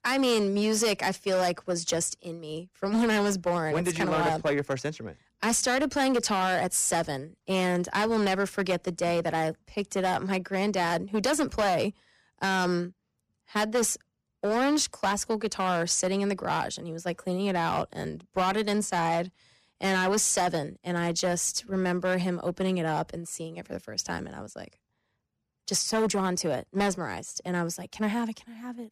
I mean, music. I feel like was just in me from when I was born. When did you learn wild. to play your first instrument? I started playing guitar at seven, and I will never forget the day that I picked it up. My granddad, who doesn't play, um, had this orange classical guitar sitting in the garage, and he was like cleaning it out and brought it inside. And I was seven, and I just remember him opening it up and seeing it for the first time, and I was like, just so drawn to it, mesmerized. And I was like, can I have it? Can I have